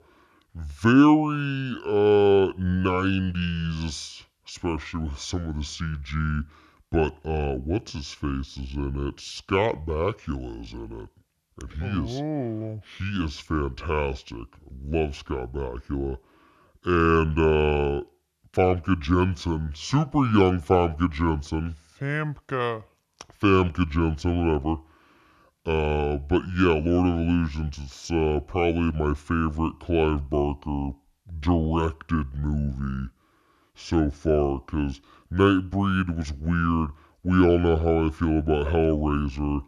very uh, 90s especially with some of the cg but uh, what's his face is in it scott bakula is in it and he oh. is he is fantastic love scott bakula and uh, famke jensen super young famke jensen famke famke jensen whatever uh, but yeah, Lord of Illusions—it's uh, probably my favorite Clive Barker-directed movie so far. Because Nightbreed was weird. We all know how I feel about Hellraiser.